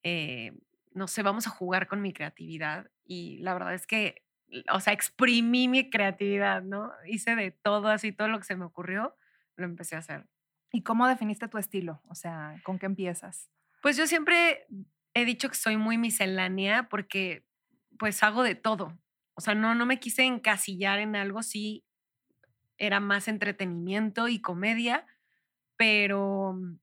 eh, no sé, vamos a jugar con mi creatividad. Y la verdad es que, o sea, exprimí mi creatividad, ¿no? Hice de todo así, todo lo que se me ocurrió, lo empecé a hacer. ¿Y cómo definiste tu estilo? O sea, ¿con qué empiezas? Pues yo siempre he dicho que soy muy miscelánea porque, pues, hago de todo. O sea, no, no me quise encasillar en algo si sí era más entretenimiento y comedia. Pero,